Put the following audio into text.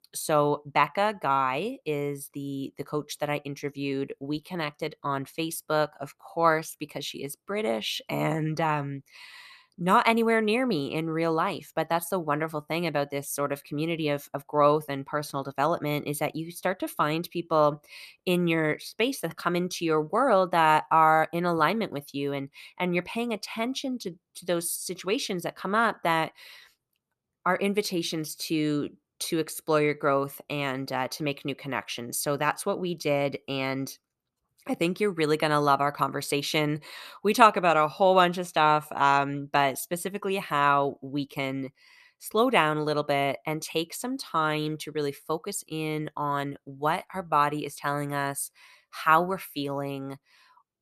so, Becca Guy is the, the coach that I interviewed. We connected on Facebook, of course, because she is British. And um, not anywhere near me in real life. but that's the wonderful thing about this sort of community of of growth and personal development is that you start to find people in your space that come into your world that are in alignment with you and and you're paying attention to to those situations that come up that are invitations to to explore your growth and uh, to make new connections. So that's what we did and I think you're really going to love our conversation. We talk about a whole bunch of stuff, um, but specifically how we can slow down a little bit and take some time to really focus in on what our body is telling us, how we're feeling